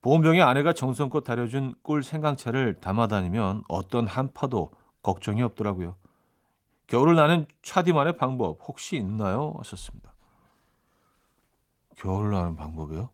보험병에 아내가 정성껏 다려준 꿀 생강차를 담아 다니면 어떤 한파도 걱정이 없더라고요. 겨울을 나는 차디만의 방법 혹시 있나요? 하셨습니다 겨울을 나는 방법이요?